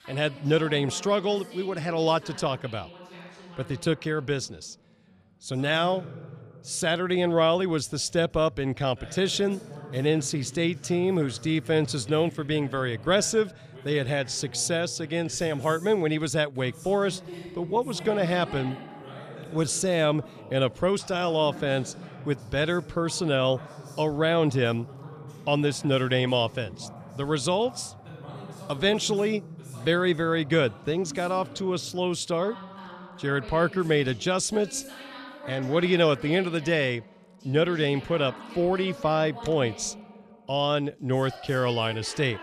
and had Notre Dame struggled, we would have had a lot to talk about. But they took care of business. So now, Saturday in Raleigh was the step up in competition. An NC State team whose defense is known for being very aggressive, they had had success against Sam Hartman when he was at Wake Forest. But what was going to happen with Sam in a pro-style offense with better personnel around him on this Notre Dame offense? The results. Eventually, very, very good. Things got off to a slow start. Jared Parker made adjustments. And what do you know? At the end of the day, Notre Dame put up 45 points on North Carolina